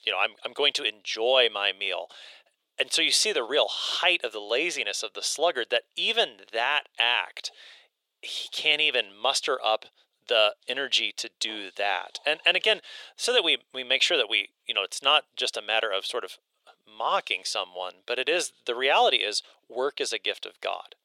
you know, I'm, I'm going to enjoy my meal. And so you see the real height of the laziness of the sluggard that even that act, he can't even muster up the energy to do that. And, and again, so that we, we make sure that we, you know, it's not just a matter of sort of mocking someone, but it is the reality is work is a gift of God.